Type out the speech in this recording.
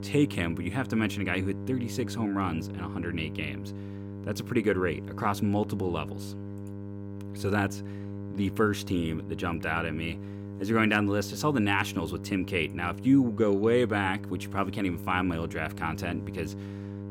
take him, but you have to mention a guy who had thirty six home runs in one hundred and eight games. That's a pretty good rate across multiple levels. So that's the first team that jumped out at me. As you're going down the list, I saw the Nationals with Tim Kate. Now, if you go way back, which you probably can't even find my old draft content because